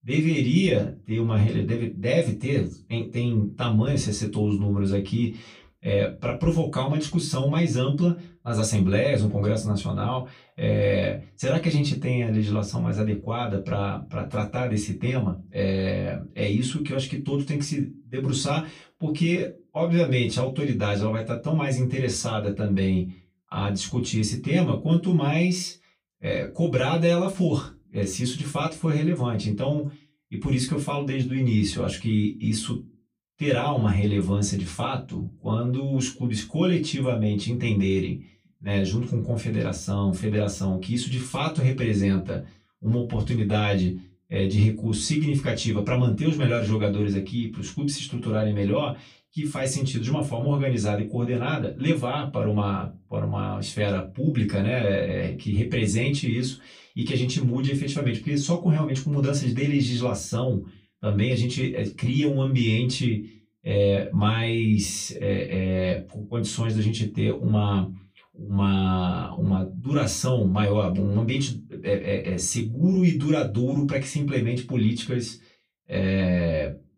deveria ter uma. deve, deve ter, tem, tem tamanho, você citou os números aqui, é, para provocar uma discussão mais ampla nas assembleias, no Congresso Nacional. É, será que a gente tem a legislação mais adequada para tratar desse tema? É, é isso que eu acho que todos têm que se debruçar, porque obviamente a autoridade ela vai estar tão mais interessada também a discutir esse tema quanto mais é, cobrada ela for é, se isso de fato for relevante então e por isso que eu falo desde o início eu acho que isso terá uma relevância de fato quando os clubes coletivamente entenderem né, junto com confederação federação que isso de fato representa uma oportunidade de recurso significativa para manter os melhores jogadores aqui para os clubes se estruturarem melhor que faz sentido de uma forma organizada e coordenada levar para uma, para uma esfera pública né, que represente isso e que a gente mude efetivamente porque só com realmente com mudanças de legislação também a gente cria um ambiente é, mais é, é, com condições da gente ter uma uma, uma duração maior, um ambiente é, é, é seguro e duradouro para que se implemente políticas é,